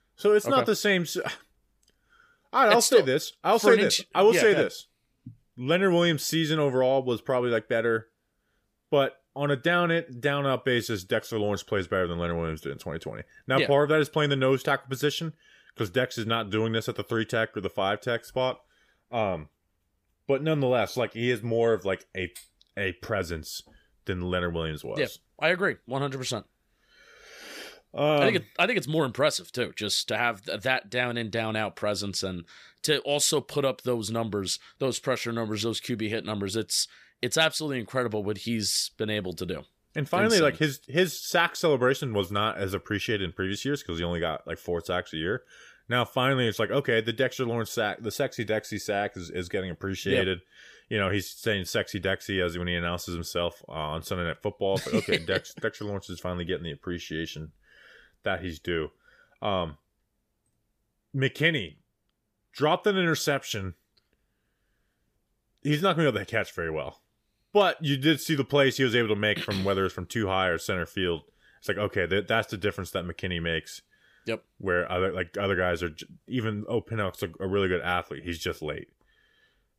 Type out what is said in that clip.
so it's okay. not the same. All right, I'll still, say this. I'll say inch, this. I will yeah, say yeah. this. Leonard Williams' season overall was probably like better, but on a down it down up basis, Dexter Lawrence plays better than Leonard Williams did in twenty twenty. Now, yeah. part of that is playing the nose tackle position because Dex is not doing this at the three tech or the five tech spot. Um, but nonetheless, like he is more of like a a presence than Leonard Williams was. Yes, yeah, I agree, one hundred percent. Um, I think it, I think it's more impressive too, just to have that down in down out presence and to also put up those numbers, those pressure numbers, those QB hit numbers. It's it's absolutely incredible what he's been able to do. And finally, insane. like his his sack celebration was not as appreciated in previous years because he only got like four sacks a year. Now finally, it's like okay, the Dexter Lawrence sack, the sexy Dexy sack is, is getting appreciated. Yeah. You know, he's saying sexy Dexy as when he announces himself on Sunday Night Football. But okay, Dex, Dexter Lawrence is finally getting the appreciation that he's due um, mckinney dropped an interception he's not going to be able to catch very well but you did see the plays he was able to make from whether it's from too high or center field it's like okay th- that's the difference that mckinney makes yep where other like other guys are j- even oh penox a, a really good athlete he's just late